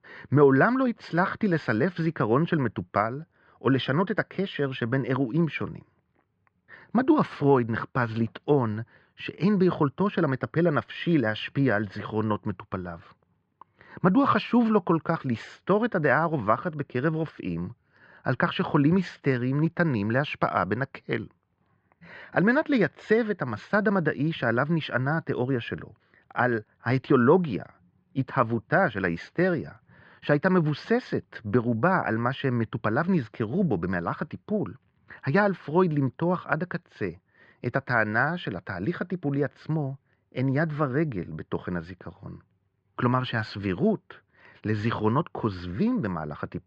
מעולם לא הצלחתי לסלף זיכרון של מטופל, או לשנות את הקשר שבין אירועים שונים. מדוע פרויד נחפז לטעון שאין ביכולתו של המטפל הנפשי להשפיע על זיכרונות מטופליו? מדוע חשוב לו כל כך לסתור את הדעה הרווחת בקרב רופאים על כך שחולים היסטריים ניתנים להשפעה בנקל? על מנת לייצב את המסד המדעי שעליו נשענה התיאוריה שלו על האתיולוגיה, התהוותה של ההיסטריה, שהייתה מבוססת ברובה על מה שמטופליו נזכרו בו במהלך הטיפול, היה על פרויד למתוח עד הקצה את הטענה של התהליך הטיפולי עצמו אין יד ורגל בתוכן הזיכרון. כלומר שהסבירות לזיכרונות כוזבים במהלך